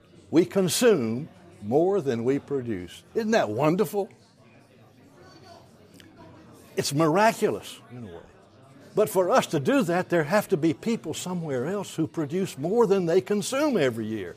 We consume more than we produce. Isn't that wonderful? It's miraculous in a way. But for us to do that, there have to be people somewhere else who produce more than they consume every year.